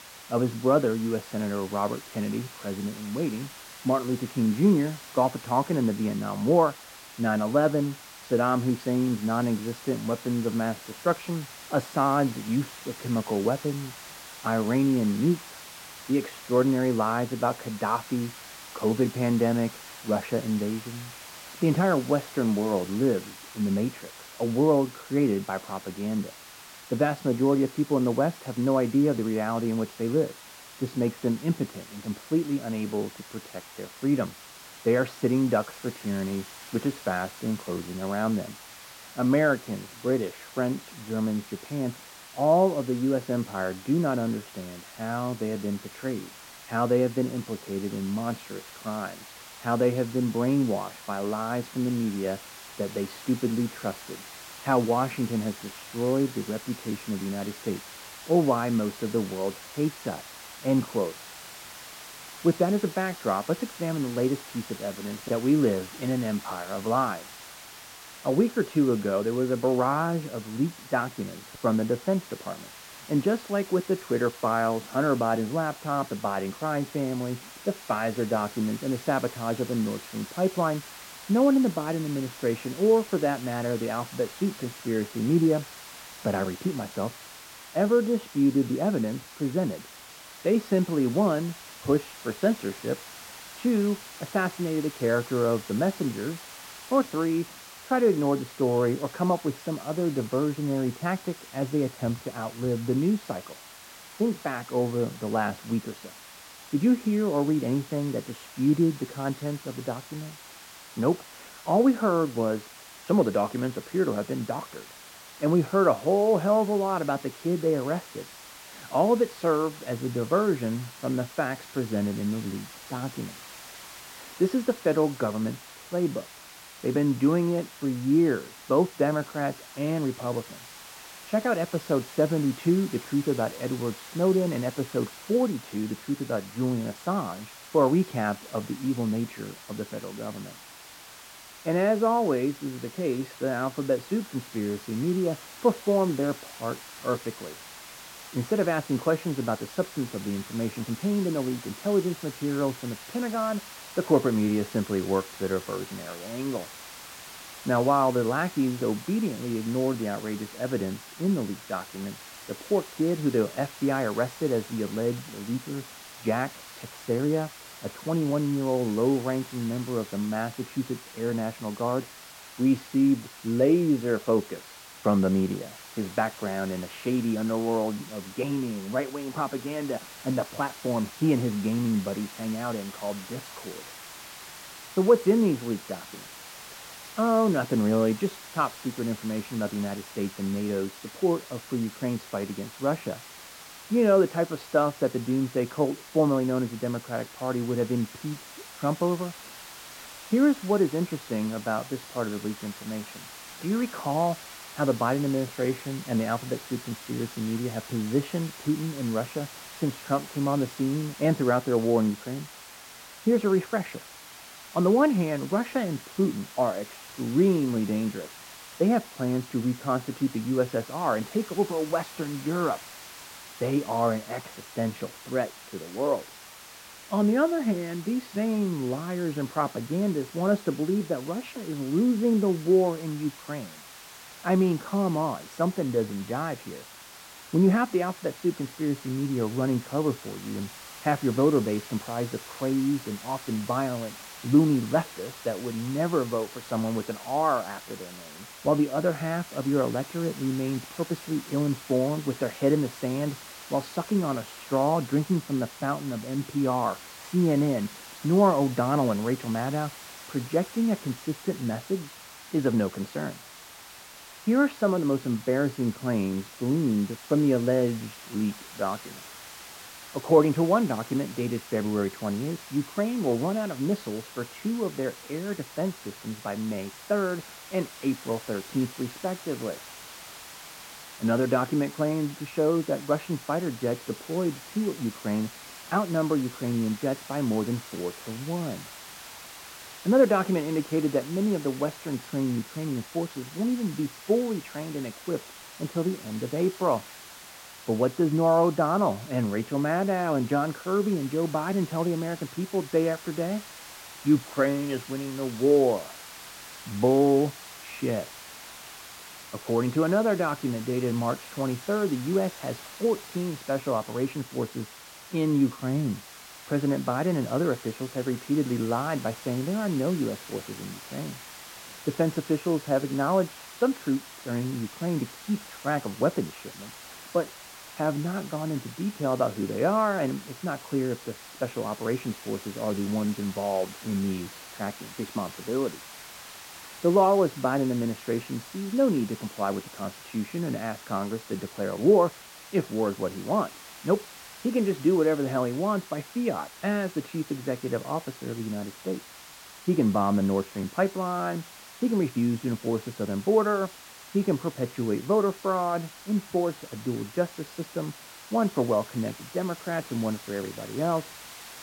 of his brother, U.S. Senator Robert Kennedy, president-in-waiting, Martin Luther King Jr., Golf of Tonkin in the Vietnam War, 9-11, Saddam Hussein's non-existent weapons of mass destruction, Assad's use of chemical weapons, Iranian nukes, the extraordinary lies about Gaddafi, COVID pandemic, Russia invasions. The entire Western world lives in the Matrix, a world created by propaganda. The vast majority of people in the West have no idea of the reality in which they live. This makes them impotent and completely unable to protect their freedom. They are sitting ducks for tyranny, which is fast enclosing around them. Americans, British, French, Germans, Japan, all of the US empire do not understand how they have been portrayed, how they have been implicated in monstrous crimes, how they have been brainwashed by lies from the media that they stupidly trusted, how Washington has destroyed the reputation of the United States or why most of the world hates us." End quote. With that as a backdrop, let's examine the latest piece of evidence that we live in an empire of lies. A week or two ago, there was a barrage of leaked documents from the Defense Department. And just like with the Twitter files, Hunter Biden's laptop, the Biden crime family, the Pfizer documents, and the sabotage of the Nord Stream pipeline, no one in the Biden administration, or for that matter, the Alphabet Soup conspiracy media, but I repeat myself, ever disputed the evidence presented. They simply, one, pushed for censorship, two, assassinated the character of the messengers, or three, Try to ignore the story or come up with some other diversionary tactic as they attempt to outlive the news cycle. Think back over the last week or so. Did you hear or read anything that disputed the contents of the documents? Nope. All we heard was some of the documents appear to have been doctored. And we heard a whole hell of a lot about the kid they arrested. All of it served as a diversion from the facts presented in the leaked documents. This is the federal government's playbook. They've been doing it for years, both Democrats and Republicans. Check out episode 72, The Truth About Edward Snowden, and episode 42, The Truth About Julian Assange, for a recap of the evil nature of the federal government. And as always, this is the case the Alphabet Soup conspiracy media performed their part perfectly. Instead of asking questions about the substance of the information contained in the leaked intelligence materials from the Pentagon, the corporate media simply worked the diversionary angle. Now, while the lackeys obediently ignored the outrageous evidence in the leaked documents, the poor kid who the FBI arrested as the alleged leaker, Jack Texaria, a 21 year old low ranking member of the Massachusetts Air National Guard, received laser focus from the media. His background in a shady underworld of gaming, right-wing propaganda, and the platform he and his gaming buddies hang out in called Discord. So what's in these leaked documents? Oh, nothing really, just top secret information about the United States and NATO's support of for Ukraine's fight against Russia. You know, the type of stuff that the Doomsday Cult, formerly known as the Democratic Party, would have impeached Trump over. Here is what is interesting about this part of the leaked information. Do you recall? how the biden administration and the alphabet soup conspiracy media have positioned putin and russia since trump came on the scene and throughout their war in ukraine here's a refresher on the one hand russia and putin are extremely dangerous they have plans to reconstitute the ussr and take over western europe they are an existential threat to the world on the other hand these same liars and propagandists want us to believe that russia is losing the war in ukraine I mean, come on, something doesn't jive here. When you have the alphabet soup conspiracy media running cover for you, and half your voter base comprised of crazed and often violent loony leftists that would never vote for someone with an R after their name, while the other half of your electorate remains purposely ill informed with their head in the sand while sucking on a straw, drinking from the fountain of NPR, CNN, Nora O'Donnell, and Rachel Maddow, projecting a consistent message is of no concern. Here are some of the most embarrassing claims gleaned from the alleged leaked documents. According to one document dated February 28th, Ukraine will run out of missiles for two of their air defense systems by May 3rd and April 13th respectively. Another document claimed to show that Russian fighter jets deployed to Ukraine outnumber Ukrainian jets by more than 4 to 1. Another document indicated that many of the Western trained Ukrainian forces won't even be fully trained and equipped until the end of April. But what does Nora O'Donnell and Rachel Maddow and John Kirby and Joe Biden tell the American people day after day? Ukraine is winning the war. Bullshit. According to another document dated March 23rd, the U.S. has 14 special operation forces in Ukraine. President Biden and other officials have repeatedly lied by saying there are no U.S. forces in Ukraine. Defense officials have acknowledged some troops are in Ukraine to keep track of weapons shipments, but have not gone into detail about who they are, and it's not clear if the special operations forces are the ones involved in these tracking responsibilities. The lawless Biden administration sees no need to comply with the Constitution and ask Congress to declare a war if war is what he wants. Nope. He can just do whatever the hell he wants by fiat as the chief executive officer of the United States. He can bomb the Nord Stream pipeline. He can refuse to enforce the southern border. He can perpetuate voter fraud, enforce a dual justice system one for well connected Democrats and one for everybody else.